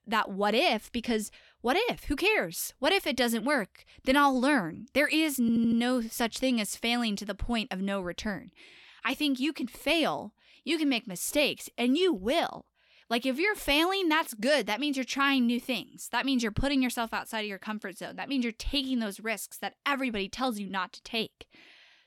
that what if because what if? Who cares? What if it doesn't work? Then I'll learn. There is no such thing as failing to the point of no return. I think you can fail. You can make mistakes and you will. Like if you're failing that's good. That means you're trying new things. That means you're putting yourself outside of your comfort zone. That means you're taking those risks that everybody tells you not to take.